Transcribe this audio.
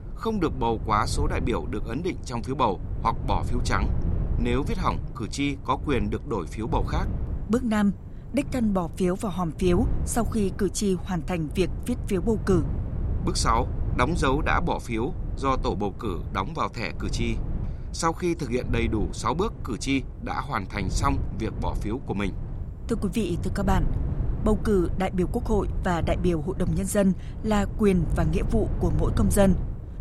không được bầu quá số đại biểu được ấn định trong phiếu bầu hoặc bỏ phiếu trắng. Nếu viết hỏng, cử tri có quyền được đổi phiếu bầu khác. Bước 5: đích thân bỏ phiếu vào hòm phiếu sau khi cử tri hoàn thành việc viết phiếu bầu cử. Bước 6: đóng dấu đã bỏ phiếu do tổ bầu cử đóng vào thẻ cử tri. Sau khi thực hiện đầy đủ 6 bước, cử tri đã hoàn thành xong việc bỏ phiếu của mình. Thưa quý vị, thưa các bạn, bầu cử đại biểu Quốc hội và đại biểu Hội đồng nhân dân là quyền và nghĩa vụ của mỗi công dân.